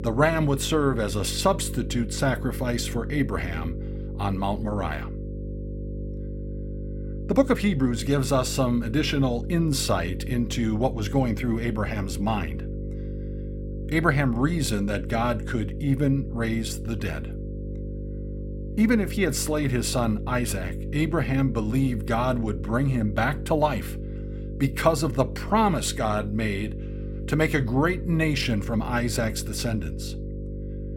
The ram would serve as a substitute sacrifice for Abraham on Mount Moriah. The book of Hebrews gives us some additional insight into what was going through Abraham's mind. Abraham reasoned that God could even raise the dead. Even if he had slain his son Isaac, Abraham believed God would bring him back to life because of the promise God made to make a great nation from Isaac's descendants.